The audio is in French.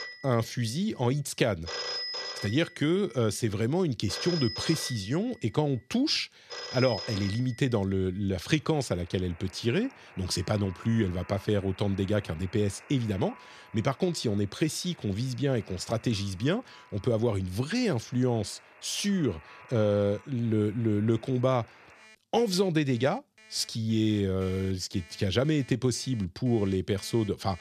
un fusil en hit scan. C'est-à-dire que euh, c'est vraiment une question de précision, et quand on touche... Alors, elle est limitée dans le, la fréquence à laquelle elle peut tirer, donc c'est pas non plus, elle va pas faire autant de dégâts qu'un DPS évidemment. Mais par contre, si on est précis, qu'on vise bien et qu'on stratégise bien, on peut avoir une vraie influence sur euh, le, le, le combat en faisant des dégâts, ce qui, est, euh, ce qui est qui a jamais été possible pour les persos. Enfin,